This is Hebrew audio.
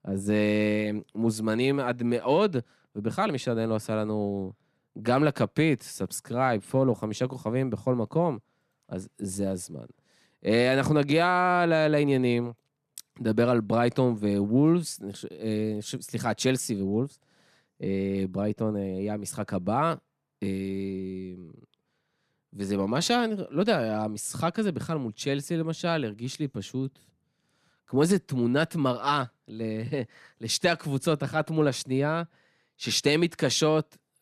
אז מוזמנים עד מאוד, ובכלל, מי שעדיין לא עשה לנו... גם לקפית, סאבסקרייב, פולו, חמישה כוכבים בכל מקום, אז זה הזמן. אנחנו נגיע לעניינים. נדבר על ברייטון ווולפס, סליחה, צ'לסי ווולפס. ברייטון היה המשחק הבא, וזה ממש, לא יודע, המשחק הזה בכלל מול צ'לסי למשל, הרגיש לי פשוט כמו איזו תמונת מראה לשתי הקבוצות, אחת מול השנייה, ששתיהן מתקשות.